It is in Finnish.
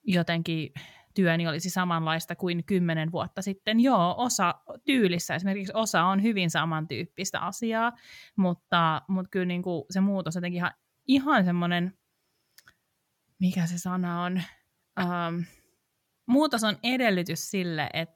jotenkin työni olisi samanlaista kuin kymmenen vuotta sitten. Joo, osa tyylissä esimerkiksi osa on hyvin samantyyppistä asiaa, mutta, mutta kyllä niin se muutos jotenkin ihan, ihan semmoinen, mikä se sana on, um, muutos on edellytys sille,